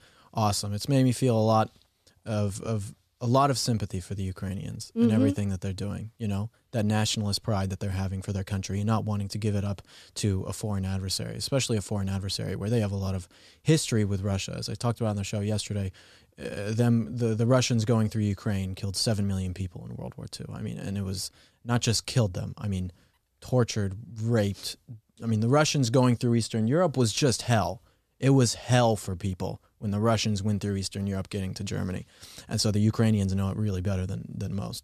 awesome it's made me feel a lot of of a lot of sympathy for the Ukrainians and mm-hmm. everything that they're doing, you know, that nationalist pride that they're having for their country and not wanting to give it up to a foreign adversary, especially a foreign adversary where they have a lot of history with Russia. As I talked about on the show yesterday, uh, them, the, the Russians going through Ukraine killed seven million people in World War II. I mean, and it was not just killed them. I mean, tortured, raped. I mean, the Russians going through Eastern Europe was just hell. It was hell for people when the Russians went through Eastern Europe, getting to Germany, and so the Ukrainians know it really better than than most.